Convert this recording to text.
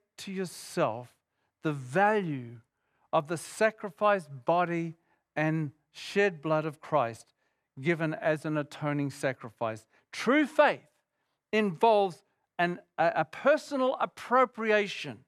to yourself the value of the sacrificed body and shed blood of Christ given as an atoning sacrifice. True faith involves a personal appropriation